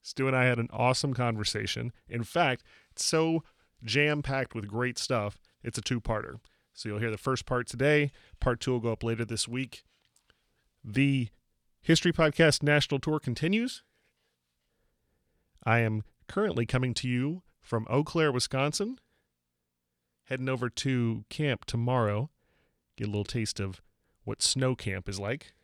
Stu and I had an awesome conversation. In fact, it's so jam packed with great stuff, it's a two parter. So you'll hear the first part today. Part two will go up later this week. The. History Podcast National Tour continues. I am currently coming to you from Eau Claire, Wisconsin. Heading over to camp tomorrow. Get a little taste of what snow camp is like.